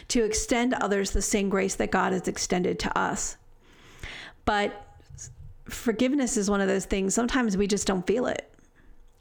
to extend to others the same grace that God has extended to us but forgiveness is one of those things sometimes we just don't feel it